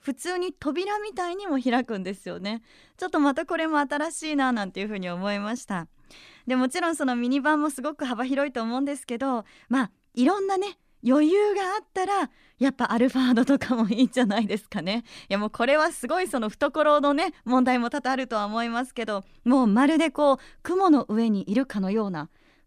普通に扉みたいにも開くんですよねちょっとまたこれも新しいななんていうふうに思いましたでもちろんそのミニバンもすごく幅広いと思うんですけどまあいろんなね余裕があったらやっぱアルファードとかもいいいんじゃないですか、ね、いやもうこれはすごいその懐のね問題も多々あるとは思いますけどもうまるでこう雲の上にいるかのような